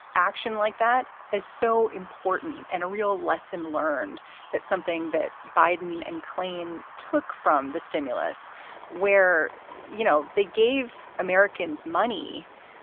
action like that is so important and a real lesson learned that something that Biden and Klein took from the stimulus where you know they gave Americans money